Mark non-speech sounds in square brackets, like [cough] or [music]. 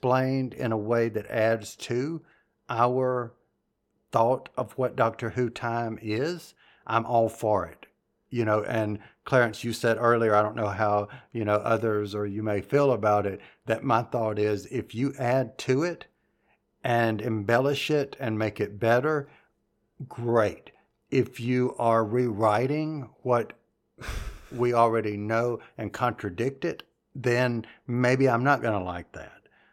in a way that adds to our thought of what Doctor Who time is. I'm all for it you know and Clarence you said earlier I don't know how you know others or you may feel about it that my thought is if you add to it and embellish it and make it better great if you are rewriting what [laughs] we already know and contradict it then maybe I'm not going to like that